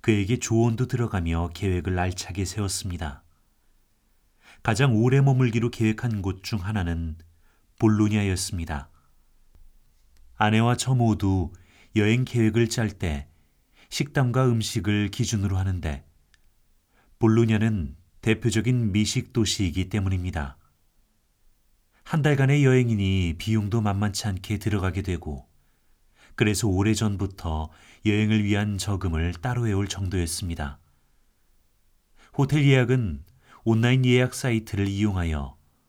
그에게 조언도 들어가며 계획을 알차게 세웠습니다. 가장 오래 머물기로 계획한 곳중 하나는 볼로니아였습니다. 아내와 저 모두 여행 계획을 짤 때, 식당과 음식을 기준으로 하는데, 볼루냐는 대표적인 미식도시이기 때문입니다. 한 달간의 여행이니 비용도 만만치 않게 들어가게 되고, 그래서 오래 전부터 여행을 위한 저금을 따로 해올 정도였습니다. 호텔 예약은 온라인 예약 사이트를 이용하여